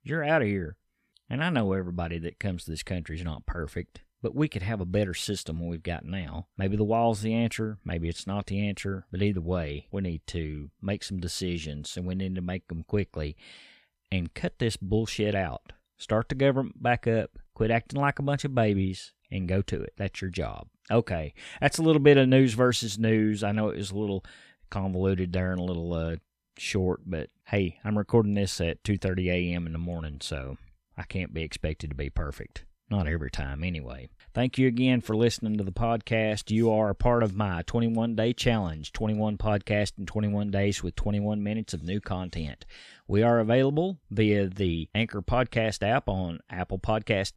you're out of here. And I know everybody that comes to this country's not perfect. But we could have a better system than we've got now. Maybe the wall's the answer. Maybe it's not the answer. But either way, we need to make some decisions, and we need to make them quickly and cut this bullshit out. Start the government back up. Quit acting like a bunch of babies and go to it. That's your job. Okay, that's a little bit of news versus news. I know it was a little convoluted there and a little uh, short, but hey, I'm recording this at 2.30 a.m. in the morning, so I can't be expected to be perfect not every time anyway thank you again for listening to the podcast you are a part of my 21 day challenge 21 podcast in 21 days with 21 minutes of new content we are available via the anchor podcast app on apple podcast